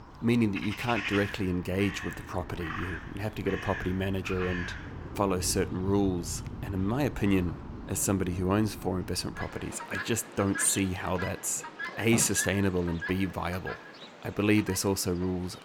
meaning that you can't directly engage with the property. You have to get a property manager and follow certain rules. And in my opinion, as somebody who owns four investment properties, I just don't see how that's a sustainable and b viable i believe this also rules